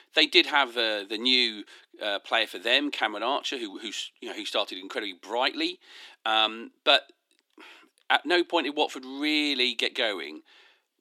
They did have uh, the new uh, player for them, Cameron Archer, who who you know, who started incredibly brightly, um, but at no point did Watford really get going.